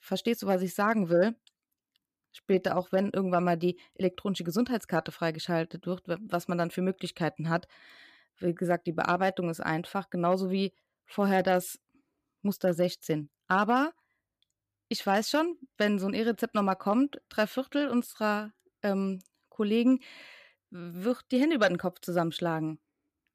verstehst du, was ich sagen will? Später, auch wenn irgendwann mal die elektronische Gesundheitskarte freigeschaltet wird, was man dann für Möglichkeiten hat. Wie gesagt, die Bearbeitung ist einfach, genauso wie vorher das Muster 16. Aber. Ich weiß schon, wenn so ein E-Rezept nochmal kommt, drei Viertel unserer ähm, Kollegen wird die Hände über den Kopf zusammenschlagen.